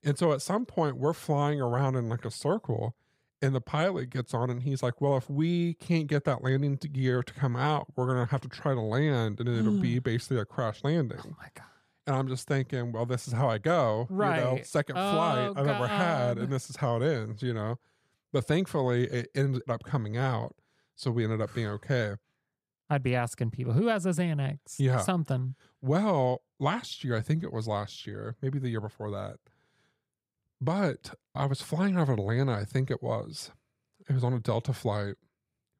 And so at some point, we're flying around in like a circle, and the pilot gets on and he's like, Well, if we can't get that landing to gear to come out, we're going to have to try to land, and it'll mm. be basically a crash landing. Oh my God. And I'm just thinking, Well, this is how I go. Right. You know, second oh, flight I've ever had, and this is how it ends, you know? But thankfully, it ended up coming out. So we ended up being okay. I'd be asking people who has a Xanax? Yeah. Something. Well, last year, I think it was last year, maybe the year before that. But I was flying out of Atlanta, I think it was. It was on a Delta flight.